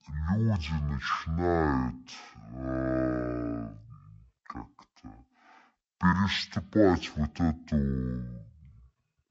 люди начинают э, как-то переступать вот эту